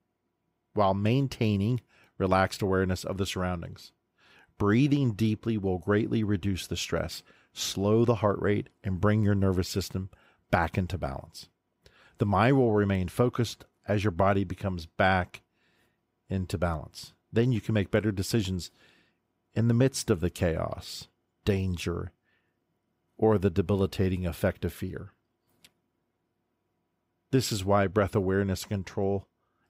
while maintaining relaxed awareness of the surroundings. Breathing deeply will greatly reduce the stress, slow the heart rate, and bring your nervous system back into balance. The mind will remain focused as your body becomes back into balance. Then you can make better decisions in the midst of the chaos, danger, or the debilitating effect of fear. This is why breath awareness control